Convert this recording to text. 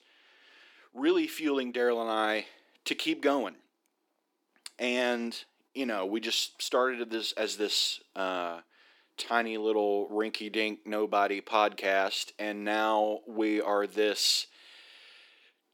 really fueling Daryl and I to keep going, and you know we just started this as this uh tiny little rinky dink nobody podcast and now we are this